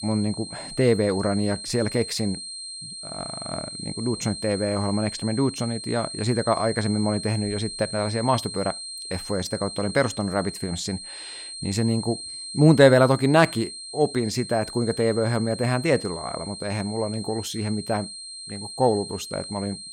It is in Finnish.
mun niin TV-urani ja siellä keksin niinku TV-ohjelman Extreme Dudsonit ja, ja siitä aikaisemmin mä olin tehnyt jo sitten tällaisia maastopyörä ja sitä kautta olin perustanut Rabbit Filmsin, niin se niinku kuin, mun TV:llä toki näki, opin sitä, että kuinka TV-ohjelmia tehdään tietyllä lailla, mutta eihän mulla niin ollut siihen mitään koulutusta, että mä olin